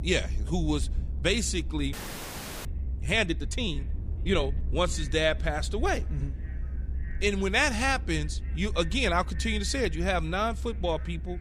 Yeah, who was basically handed the team, you know, once his dad passed away. Mm-hmm. And when that happens, you again, I'll continue to say it, you have non football people